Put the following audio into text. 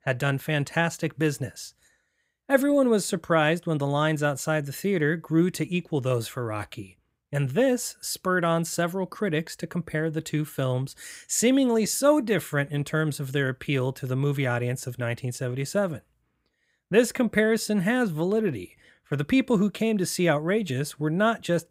had done fantastic business. Everyone was surprised when the lines outside the theater grew to equal those for Rocky." And this spurred on several critics to compare the two films, seemingly so different in terms of their appeal to the movie audience of 1977. This comparison has validity, for the people who came to see Outrageous were not just